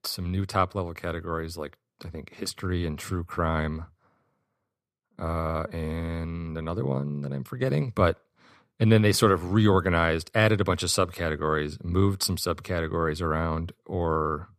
some new top level categories, like I think history and true crime, uh, and another one that I'm forgetting. But. And then they sort of reorganized, added a bunch of subcategories, moved some subcategories around, or